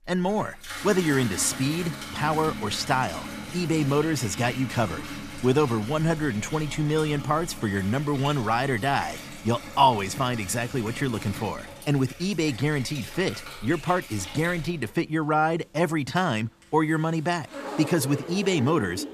and more. Whether you're into speed, power, or style, eBay Motors has got you covered. With over 122 million parts for your number one ride or die, you'll always find exactly what you're looking for. And with eBay Guaranteed Fit, your part is guaranteed to fit your ride every time or your money back. Because with eBay Motors,